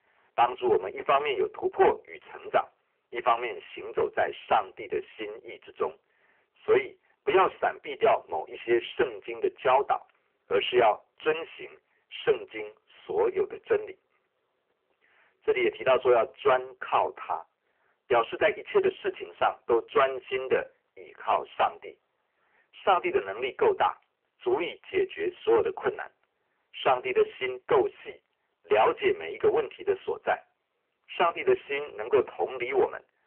帮助我们一方面有突破与成长，一方面行走在上帝的心意之中。所以不要闪避掉某一些圣经的教导，而是要遵行圣经所有的真理。这里也提到说要专靠他，表示在一切的事情上都专心的倚靠上帝。上帝的能力够大，足以解决所有的困难。上帝的心够细。了解每一个问题的所在，上帝的心能够同理我们